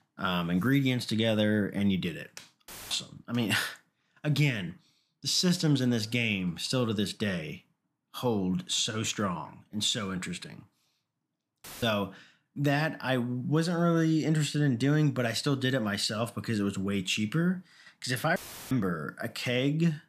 um, ingredients together and you did it awesome i mean again the systems in this game still to this day hold so strong and so interesting so that i wasn't really interested in doing but i still did it myself because it was way cheaper because if remember a keg